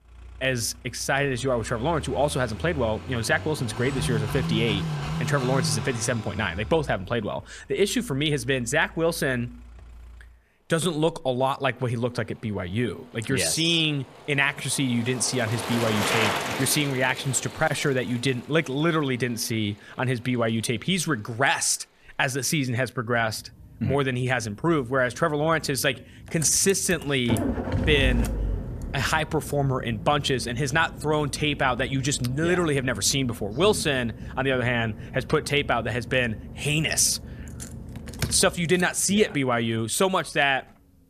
as excited as you are with Trevor Lawrence, who also hasn't played well, you know, Zach Wilson's grade this year is a 58, and Trevor Lawrence is a 57.9. They both haven't played well. The issue for me has been Zach Wilson. Doesn't look a lot like what he looked like at BYU. Like, you're seeing inaccuracy you didn't see on his BYU tape. You're seeing reactions to pressure that you didn't, like, literally didn't see on his BYU tape. He's regressed as the season has progressed Mm -hmm. more than he has improved. Whereas Trevor Lawrence has, like, consistently been a high performer in bunches and has not thrown tape out that you just literally have never seen before. Wilson, Mm -hmm. on the other hand, has put tape out that has been heinous. Stuff you did not see yeah. at BYU so much that